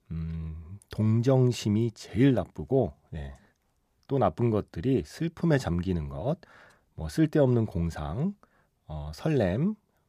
음, 동정심이 제일 나쁘고 네. 또, 나쁜 것들이 슬픔에 잠기는 것, 뭐, 쓸데없는 공상, 어, 설렘,